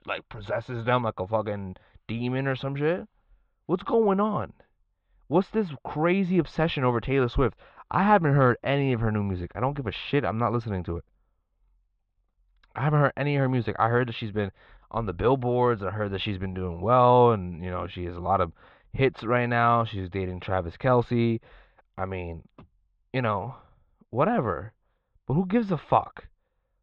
like possesses them like a fucking demon or some shit? What's going on? What's this crazy obsession over Taylor Swift? I haven't heard any of her new music. I don't give a shit. I'm not listening to it. I haven't heard any of her music. I heard that she's been on the billboards. I heard that she's been doing well and, you know, she has a lot of hits right now. She's dating Travis Kelsey. I mean, you know, whatever. But who gives a fuck?